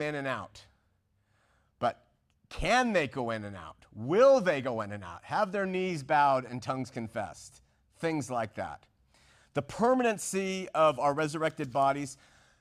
in and out. But can they go in and out? Will they go in and out? Have their knees bowed and tongues confessed? Things like that. The permanency of our resurrected bodies